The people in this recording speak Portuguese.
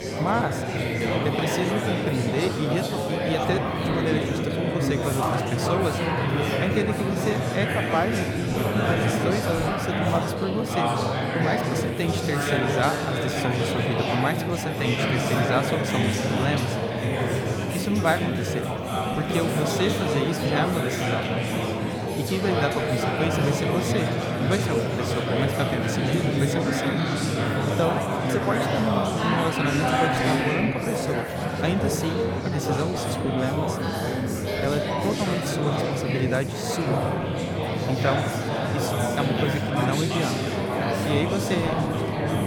Mas é preciso compreender e, retom- e e até de maneira justa com você e com as outras pessoas, a entender que você é capaz e que as decisões elas vão ser tomadas por você. Por mais que você tente terceirizar as decisões da sua vida, por mais que você tente terceirizar a solução dos problemas, isso não vai acontecer. Porque o você fazer isso já é uma decisão. E quem vai lidar com a consequência vai ser você. Não vai ser a outra pessoa. Por mais que ela tenha decidido, vai ser você. Então, você pode estar num relacionamento, você pode estar morando com a pessoa. Ainda assim, a decisão dos seus problemas ela é totalmente sua, a responsabilidade sua. Então, isso é uma coisa que não adianta. E aí, você